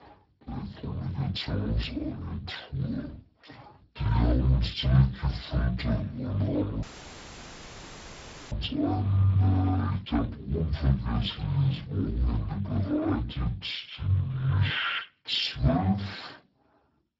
der Kommunikationsagentur. Die haben uns durchgefüttert und haben uns ein, ich glaube, unvergessliches Wochenende bereitet. Die Nische 12